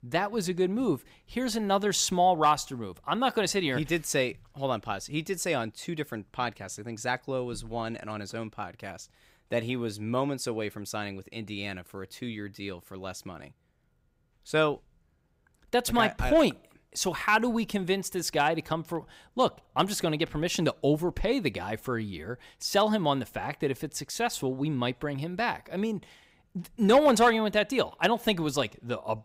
That was a good move. Here's another small roster move. I'm not going to sit here. He did say, hold on, pause. He did say on two different podcasts. I think Zach Lowe was one, and on his own podcast, that he was moments away from signing with Indiana for a two year deal for less money. So that's like my I, point. I, I, so, how do we convince this guy to come for? Look, I'm just going to get permission to overpay the guy for a year, sell him on the fact that if it's successful, we might bring him back. I mean, no one's arguing with that deal. I don't think it was like the uh,